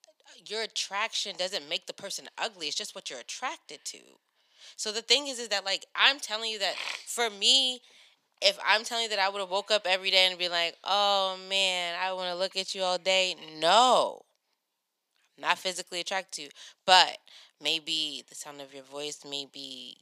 your attraction doesn't make the person ugly it's just what you're attracted to so the thing is is that like i'm telling you that for me if i'm telling you that i would have woke up every day and be like oh man i want to look at you all day no I'm not physically attracted to you. but maybe the sound of your voice maybe